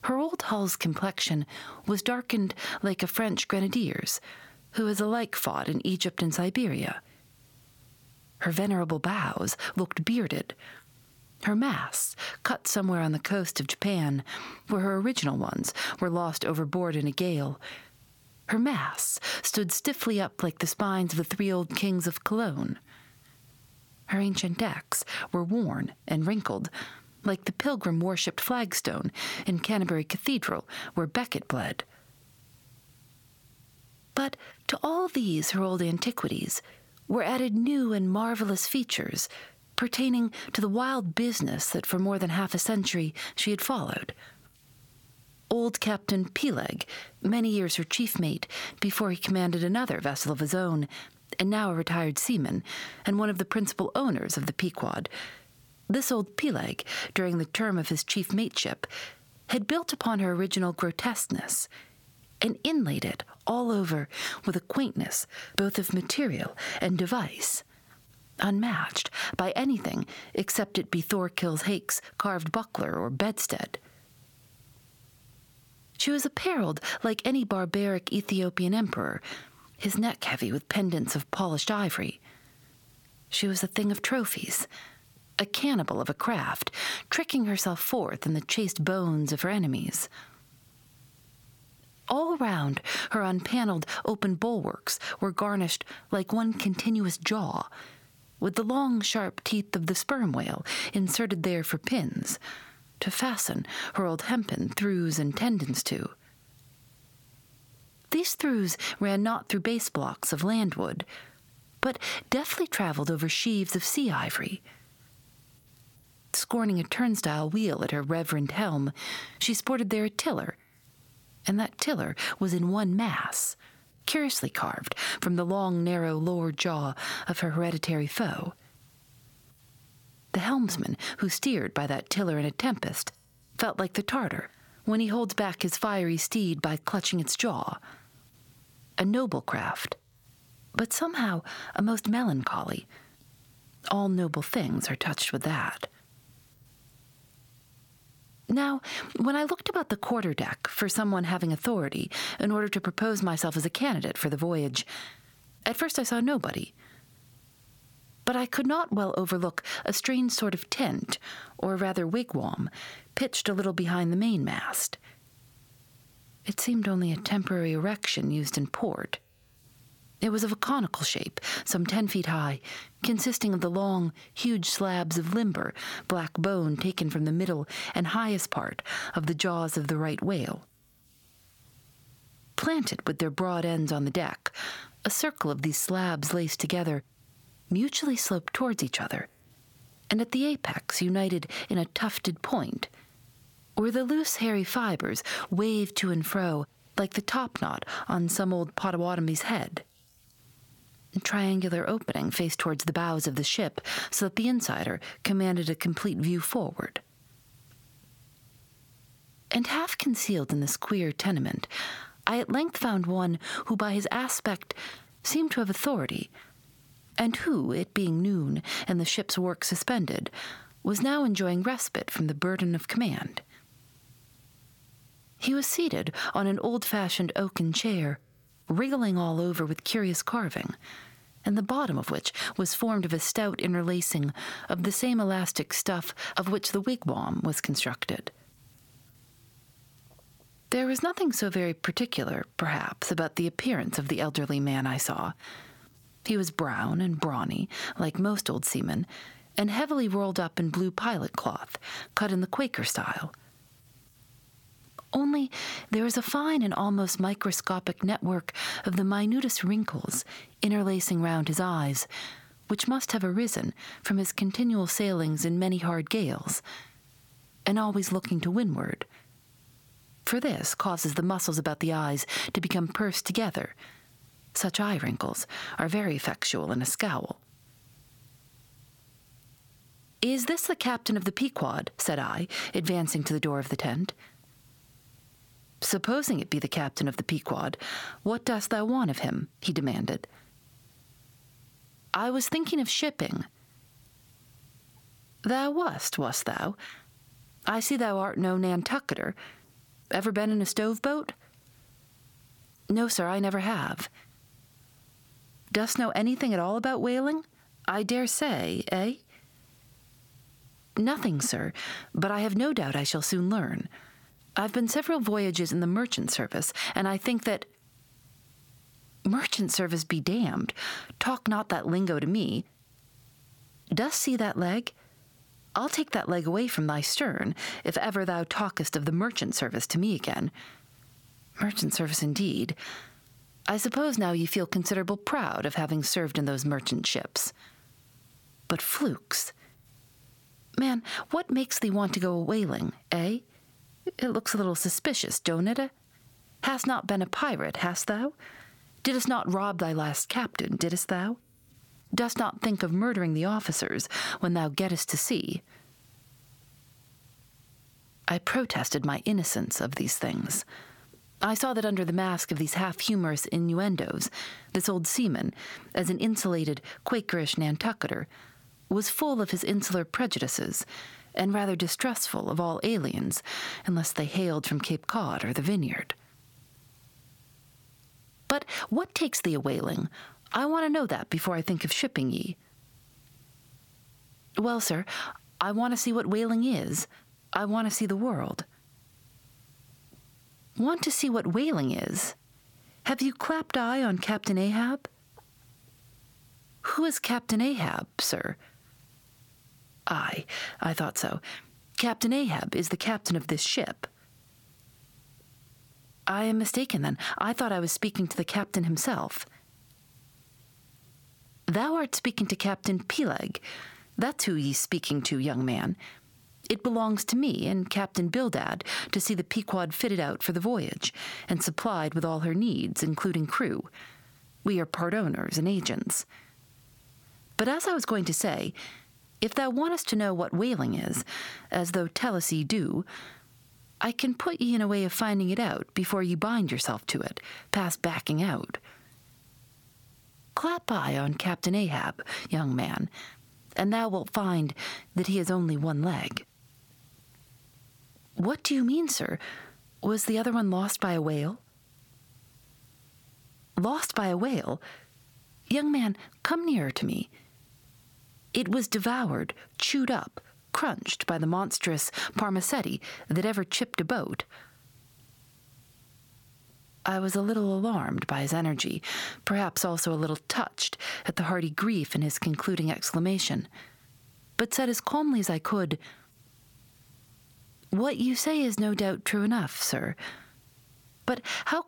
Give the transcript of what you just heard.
her old hull's complexion was darkened like a french grenadier's who has alike fought in egypt and siberia her venerable bows looked bearded her masts cut somewhere on the coast of japan where her original ones were lost overboard in a gale her masts stood stiffly up like the spines of the three old kings of cologne her ancient decks were worn and wrinkled, like the pilgrim worshipped flagstone in Canterbury Cathedral where Becket bled. But to all these, her old antiquities were added new and marvelous features pertaining to the wild business that for more than half a century she had followed. Old Captain Peleg, many years her chief mate before he commanded another vessel of his own, and now a retired seaman. And one of the principal owners of the Pequod, this old Peleg, during the term of his chief mateship, had built upon her original grotesqueness and inlaid it all over with a quaintness both of material and device, unmatched by anything except it be Thorkill's Hake's carved buckler or bedstead. She was apparelled like any barbaric Ethiopian emperor, his neck heavy with pendants of polished ivory she was a thing of trophies a cannibal of a craft tricking herself forth in the chaste bones of her enemies all round her unpaneled open bulwarks were garnished like one continuous jaw with the long sharp teeth of the sperm whale inserted there for pins to fasten her old hempen throughs and tendons to these throughs ran not through base blocks of landwood. But deftly traveled over sheaves of sea ivory. Scorning a turnstile wheel at her reverend helm, she sported there a tiller, and that tiller was in one mass, curiously carved from the long, narrow lower jaw of her hereditary foe. The helmsman who steered by that tiller in a tempest felt like the tartar when he holds back his fiery steed by clutching its jaw. A noble craft. But somehow a most melancholy. All noble things are touched with that. Now, when I looked about the quarter deck for someone having authority in order to propose myself as a candidate for the voyage, at first I saw nobody. But I could not well overlook a strange sort of tent, or rather wigwam, pitched a little behind the mainmast. It seemed only a temporary erection used in port. It was of a conical shape, some ten feet high, consisting of the long, huge slabs of limber, black bone taken from the middle and highest part of the jaws of the right whale. Planted with their broad ends on the deck, a circle of these slabs laced together mutually sloped towards each other, and at the apex united in a tufted point, where the loose, hairy fibers waved to and fro like the topknot on some old Pottawatomie's head. Triangular opening faced towards the bows of the ship, so that the insider commanded a complete view forward. And half concealed in this queer tenement, I at length found one who, by his aspect, seemed to have authority, and who, it being noon and the ship's work suspended, was now enjoying respite from the burden of command. He was seated on an old fashioned oaken chair, wriggling all over with curious carving. And the bottom of which was formed of a stout interlacing of the same elastic stuff of which the wigwam was constructed. There was nothing so very particular, perhaps, about the appearance of the elderly man I saw. He was brown and brawny, like most old seamen, and heavily rolled up in blue pilot cloth, cut in the Quaker style. Only there is a fine and almost microscopic network of the minutest wrinkles interlacing round his eyes which must have arisen from his continual sailings in many hard gales and always looking to windward for this causes the muscles about the eyes to become pursed together such eye wrinkles are very effectual in a scowl. is this the captain of the pequod said i advancing to the door of the tent supposing it be the captain of the pequod what dost thou want of him he demanded. I was thinking of shipping. Thou wast, wast thou? I see thou art no Nantucketer. Ever been in a stove boat? No, sir, I never have. Dost know anything at all about whaling? I dare say, eh? Nothing, sir, but I have no doubt I shall soon learn. I've been several voyages in the merchant service, and I think that. Merchant service be damned! Talk not that lingo to me, dost see that leg? I'll take that leg away from thy stern if ever thou talkest of the merchant service to me again. merchant service indeed, I suppose now you feel considerable proud of having served in those merchant ships, but flukes, man, what makes thee want to go a- whaling, eh, It looks a little suspicious, don't it? hast not been a pirate, hast thou? Didst not rob thy last captain, didst thou? Dost not think of murdering the officers when thou gettest to sea? I protested my innocence of these things. I saw that under the mask of these half humorous innuendos, this old seaman, as an insulated Quakerish Nantucketer, was full of his insular prejudices and rather distrustful of all aliens unless they hailed from Cape Cod or the vineyard. But what takes thee a whaling? I want to know that before I think of shipping ye." "Well, sir, I want to see what whaling is; I want to see the world." "Want to see what whaling is? Have you clapped eye on Captain Ahab?" "Who is Captain Ahab, sir?" "Aye, I, I thought so; Captain Ahab is the captain of this ship i am mistaken then i thought i was speaking to the captain himself thou art speaking to captain peleg that's who he's speaking to young man it belongs to me and captain bildad to see the pequod fitted out for the voyage and supplied with all her needs including crew. we are part owners and agents but as i was going to say if thou wantest to know what whaling is as though tell us ye do i can put ye in a way of finding it out before ye you bind yourself to it past backing out clap eye on captain ahab young man and thou wilt find that he has only one leg what do you mean sir was the other one lost by a whale lost by a whale young man come nearer to me it was devoured chewed up crunched by the monstrous parmaceti that ever chipped a boat i was a little alarmed by his energy perhaps also a little touched at the hearty grief in his concluding exclamation but said as calmly as i could. what you say is no doubt true enough sir but how